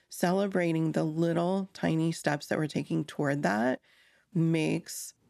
celebrating the little tiny steps that we're taking toward that makes